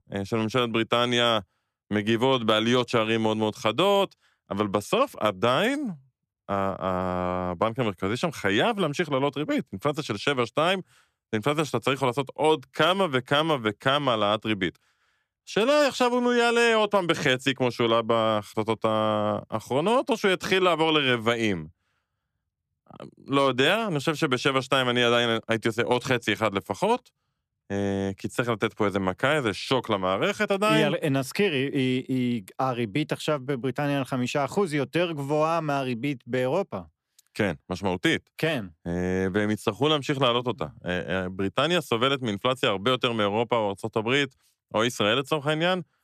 של ממשלת בריטניה מגיבות בעליות שערים מאוד מאוד חדות, אבל בסוף עדיין הבנק המרכזי שם חייב להמשיך לעלות ריבית, נפרציה של שבע, שתיים. זה אינפלטיה שאתה צריך לעשות עוד כמה וכמה וכמה להעלאת ריבית. השאלה היא, עכשיו הוא יעלה עוד פעם בחצי, כמו שאולי בהחצתות האחרונות, או שהוא יתחיל לעבור לרבעים. לא יודע, אני חושב שבשבע, שתיים אני עדיין הייתי עושה עוד חצי אחד לפחות, כי צריך לתת פה איזה מכה, איזה שוק למערכת עדיין. נזכיר, הריבית עכשיו בבריטניה על חמישה אחוז, היא יותר גבוהה מהריבית באירופה. כן, משמעותית. כן. Uh, והם יצטרכו להמשיך להעלות אותה. Uh, uh, בריטניה סובלת מאינפלציה הרבה יותר מאירופה או ארה״ב או ישראל לצורך העניין,